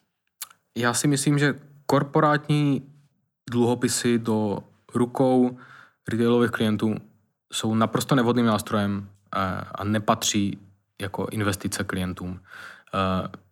Já si myslím, že Korporátní dluhopisy do rukou retailových klientů jsou naprosto nevhodným nástrojem a nepatří jako investice klientům.